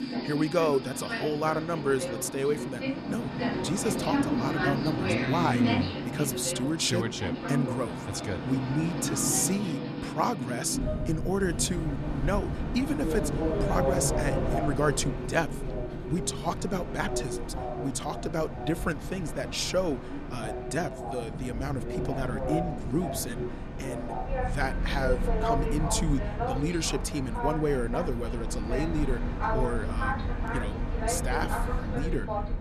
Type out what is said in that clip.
here we go. That's a whole lot of numbers. Let's stay away from that. No, Jesus talked a lot about numbers. Mm. Why? Because of stewardship, stewardship and growth. That's good. We need to see progress in order to know. Even if it's progress at, in regard to depth. We talked about baptisms. We talked about different things that show uh depth, the the amount of people that are in groups and and that have come into the leadership team in one way or another, whether it's a lay leader or, um, you know, staff leader,